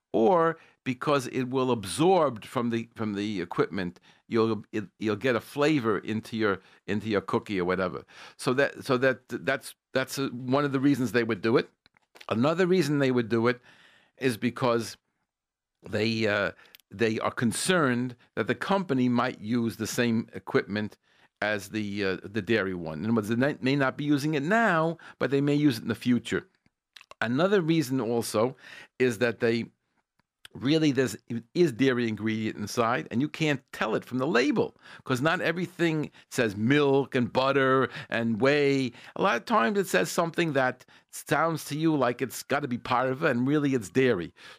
or because it will absorb from the from the equipment you'll it, you'll get a flavor into your into your cookie or whatever so that so that that's that's one of the reasons they would do it. Another reason they would do it is because they uh, they are concerned that the company might use the same equipment as the uh, the dairy one and they may not be using it now, but they may use it in the future. Another reason also is that they, really there's it is dairy ingredient inside, and you can't tell it from the label because not everything says milk and butter and whey a lot of times it says something that sounds to you like it's got to be part of it, and really it's dairy,